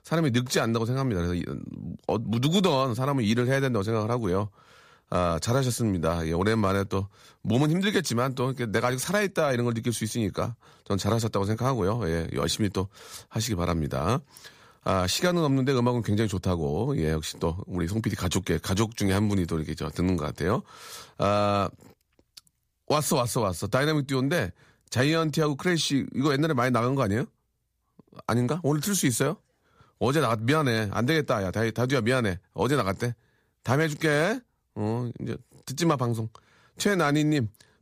사람이 늙지 않다고 는 생각합니다. 그래서 누구든 사람은 일을 해야 된다고 생각을 하고요. 아, 잘하셨습니다. 예, 오랜만에 또 몸은 힘들겠지만 또 이렇게 내가 아직 살아있다 이런 걸 느낄 수 있으니까 전 잘하셨다고 생각하고요. 예, 열심히 또 하시기 바랍니다. 아, 시간은 없는데 음악은 굉장히 좋다고. 예, 역시 또, 우리 송 PD 가족계, 가족 중에 한 분이 또 이렇게 제 듣는 것 같아요. 아, 왔어, 왔어, 왔어. 다이나믹 듀오인데, 자이언티하고 크래쉬 이거 옛날에 많이 나간 거 아니에요? 아닌가? 오늘 틀수 있어요? 어제 나갔, 미안해. 안 되겠다. 야, 다다듀야 미안해. 어제 나갔대. 다음에 해줄게. 어, 이제, 듣지 마, 방송. 최난희님,